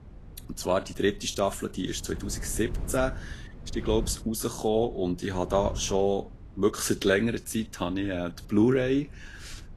Und zwar die dritte Staffel, die ist 2017 ist die, glaube ich, rausgekommen und ich habe da schon, wirklich seit längerer Zeit, habe ich äh, die Blu-ray,